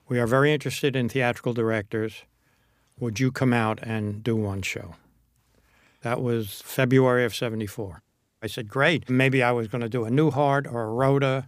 We are very interested in theatrical directors. Would you come out and do one show? That was February of 74. I said, "Great. Maybe I was going to do a Newhart or a Rhoda